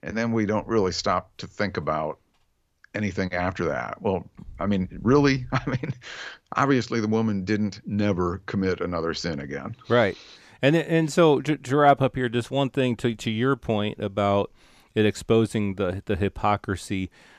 and then we don't really stop to think about, Anything after that? Well, I mean, really, I mean, obviously, the woman didn't never commit another sin again, right? And and so to, to wrap up here, just one thing to, to your point about it exposing the the hypocrisy